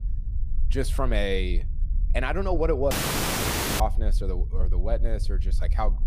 Just from a and I don't know what it was. softness, or the or the wetness, or just like how